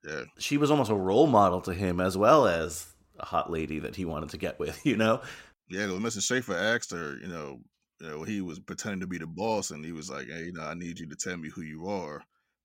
yeah. she was almost a role model to him as well as a hot lady that he wanted to get with, you know? Yeah, Mr. Schaefer asked her, you know, you know, he was pretending to be the boss and he was like, hey, you know, I need you to tell me who you are.